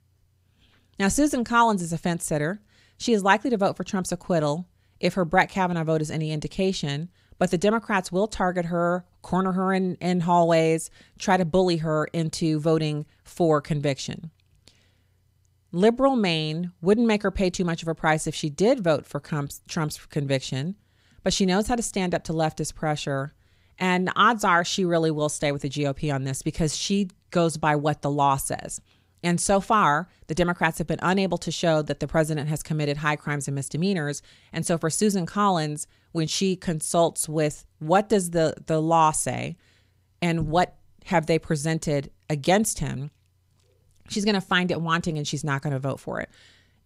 Now, Susan Collins is a fence sitter. She is likely to vote for Trump's acquittal if her Brett Kavanaugh vote is any indication, but the Democrats will target her, corner her in, in hallways, try to bully her into voting for conviction. Liberal Maine wouldn't make her pay too much of a price if she did vote for Trump's, Trump's conviction, but she knows how to stand up to leftist pressure. And odds are she really will stay with the GOP on this because she. Goes by what the law says. And so far, the Democrats have been unable to show that the president has committed high crimes and misdemeanors. And so for Susan Collins, when she consults with what does the, the law say and what have they presented against him, she's gonna find it wanting and she's not gonna vote for it.